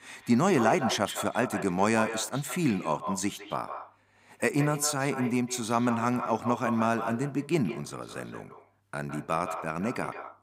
Die neue Leidenschaft für alte Gemäuer ist an vielen Orten sichtbar. Erinnert sei in dem Zusammenhang auch noch einmal an den Beginn unserer Sendung: an die Bart Bernegger